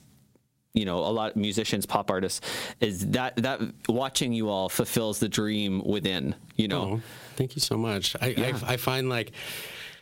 you know a lot of musicians pop artists is that that watching you all fulfills the dream within you know oh, thank you so much I, yeah. I I find like